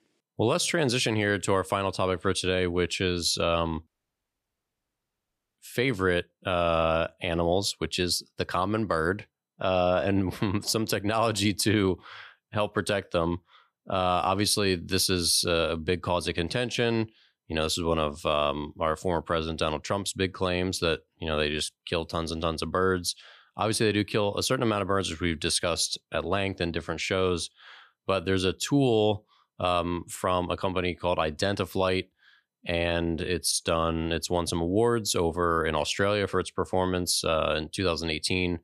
well, let's transition here to our final topic for today, which is um, favorite uh, animals, which is the common bird uh, and some technology to help protect them. Uh, obviously, this is a big cause of contention. you know, this is one of um, our former president donald trump's big claims that, you know, they just kill tons and tons of birds. obviously, they do kill a certain amount of birds, which we've discussed at length in different shows but there's a tool um, from a company called Identiflight and it's done. It's won some awards over in Australia for its performance uh, in